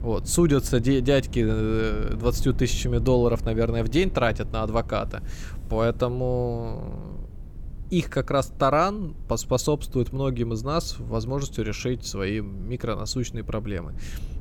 Вот, судятся дядьки 20 тысячами долларов, наверное, в день, тратят на адвоката. Поэтому их как раз таран поспособствует многим из нас возможностью решить свои микронасущные проблемы.